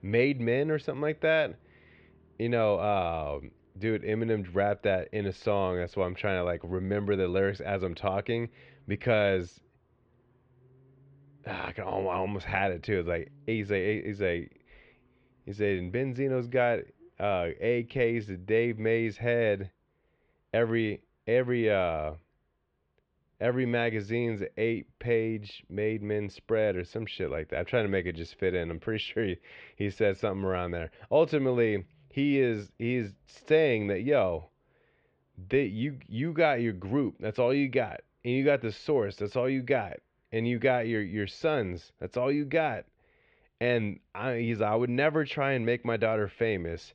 Made Men or something like that, you know? Uh, dude, Eminem wrapped that in a song. That's why I'm trying to like remember the lyrics as I'm talking, because uh, I, could, oh, I almost had it too. It's like he's like he's like he's like, said, like, and has got uh AKs to Dave May's head. Every every uh. Every magazine's eight page made men spread, or some shit like that. I'm trying to make it just fit in. I'm pretty sure he, he said something around there. Ultimately, he is he's saying that, yo, that you you got your group. That's all you got. And you got the source. That's all you got. And you got your, your sons. That's all you got. And I, he's, I would never try and make my daughter famous